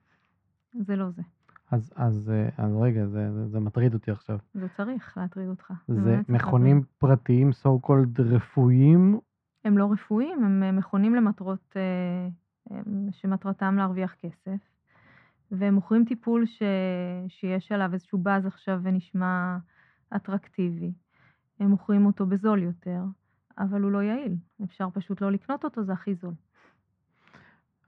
זה לא זה. אז, אז, אז רגע, זה, זה, זה מטריד אותי עכשיו. זה צריך להטריד אותך. זה, זה צריך. מכונים פרטיים, so called רפואיים. הם לא רפואיים, הם מכונים למטרות, שמטרתם להרוויח כסף, והם מוכרים טיפול ש... שיש עליו איזשהו באז עכשיו ונשמע אטרקטיבי. הם מוכרים אותו בזול יותר, אבל הוא לא יעיל. אפשר פשוט לא לקנות אותו, זה הכי זול.